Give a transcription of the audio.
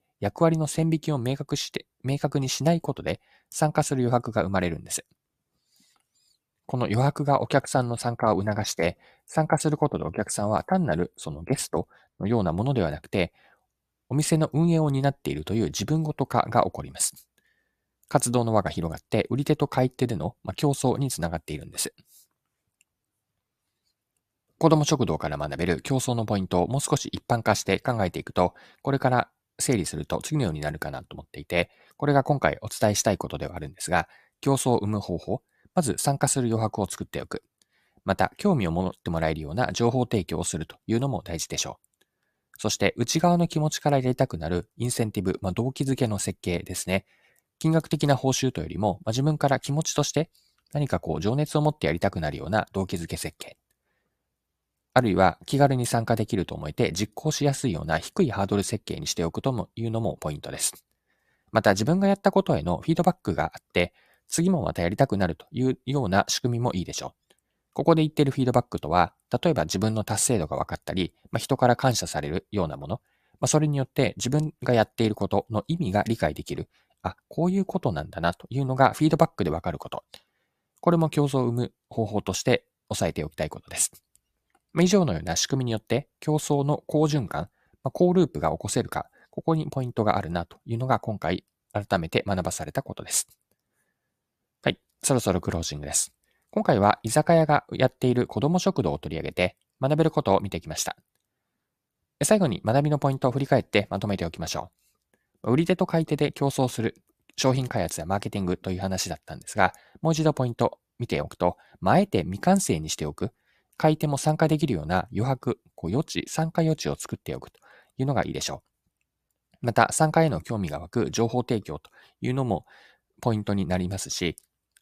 役割の線引きを明確,して明確にしないことで参加する余白が生まれるんです。この余白がお客さんの参加を促して、参加することでお客さんは単なるそのゲストのようなものではなくて、お店の運営を担っているという自分ごと化が起こります。活動の輪が広がって、売り手と買い手での競争につながっているんです。子供食堂から学べる競争のポイントをもう少し一般化して考えていくと、これから整理すると次のようになるかなと思っていて、これが今回お伝えしたいことではあるんですが、競争を生む方法、まず参加する余白を作っておく。また、興味を持ってもらえるような情報提供をするというのも大事でしょう。そして、内側の気持ちからやりたくなるインセンティブ、まあ、動機づけの設計ですね。金額的な報酬というよりも、まあ、自分から気持ちとして何かこう情熱を持ってやりたくなるような動機づけ設計。あるいは気軽に参加できると思えて実行しやすいような低いハードル設計にしておくというのもポイントです。また自分がやったことへのフィードバックがあって次もまたやりたくなるというような仕組みもいいでしょう。ここで言っているフィードバックとは、例えば自分の達成度が分かったり、まあ、人から感謝されるようなもの、まあ、それによって自分がやっていることの意味が理解できる、あ、こういうことなんだなというのがフィードバックで分かること。これも競争を生む方法として抑えておきたいことです。以上のような仕組みによって競争の好循環、好ループが起こせるか、ここにポイントがあるなというのが今回改めて学ばされたことです。はい、そろそろクロージングです。今回は居酒屋がやっている子供食堂を取り上げて学べることを見てきました。最後に学びのポイントを振り返ってまとめておきましょう。売り手と買い手で競争する商品開発やマーケティングという話だったんですが、もう一度ポイント見ておくと、前手未完成にしておく、買い手も参加できるような余白、余地、参加余地を作っておくというのがいいでしょう。また、参加への興味が湧く情報提供というのもポイントになりますし